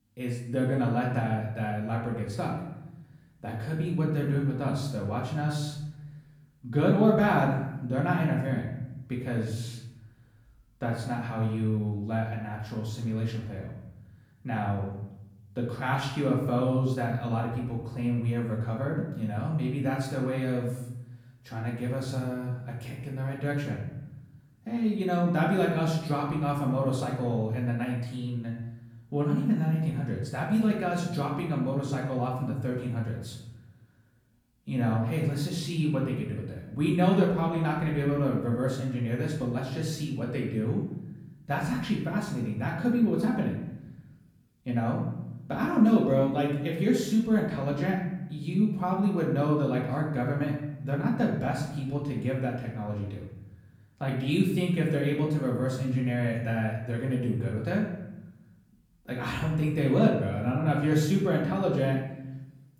is they're gonna let that, that leopard get stuck. That could be what they're doing with us. They're watching us good or bad, they're not interfering because that's not how you let a natural simulation play out. Now, the crashed UFOs that a lot of people claim we have recovered, you know, maybe that's their way of trying to give us a, a kick in the right direction. Hey, you know, that'd be like us dropping off a motorcycle in the nineteen well, not even the nineteen hundreds, that'd be like us dropping a motorcycle off in the thirteen hundreds you know hey let's just see what they could do with it we know they're probably not going to be able to reverse engineer this but let's just see what they do that's actually fascinating that could be what's happening you know but i don't know bro like if you're super intelligent you probably would know that like our government they're not the best people to give that technology to like do you think if they're able to reverse engineer it that they're going to do good with it like i don't think they would bro and i don't know if you're super intelligent